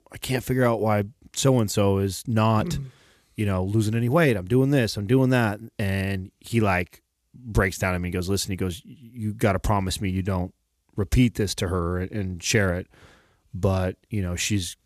I can't figure out why so and so is not, mm-hmm. you know, losing any weight. I'm doing this, I'm doing that, and he like breaks down at me. He goes, listen, he goes, you got to promise me you don't repeat this to her and share it. But you know, she's